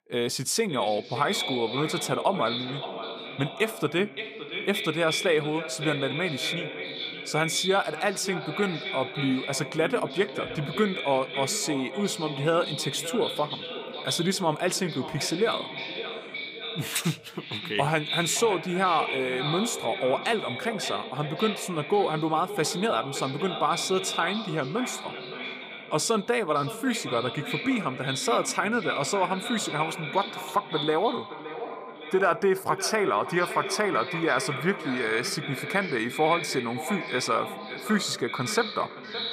sit seniorår på high school og var nødt til at tage det om og alt muligt. Men efter det, efter det her slag i hovedet, så bliver han matematisk geni. Så han siger, at alting begyndte at blive, altså glatte objekter, de begyndte at, at se ud, som om de havde en tekstur for ham. Altså ligesom om alting blev pixeleret. okay. Og han, han så de her øh, mønstre overalt omkring sig Og han begyndte sådan at gå Han blev meget fascineret af dem Så han begyndte bare at sidde og tegne de her mønstre Og så en dag var der en fysiker der gik forbi ham Da han sad og tegnede det Og så var ham fysikeren han var sådan What the fuck hvad laver du Det der det er fraktaler Og de her fraktaler de er så altså virkelig øh, signifikante I forhold til nogle fy, altså fysiske koncepter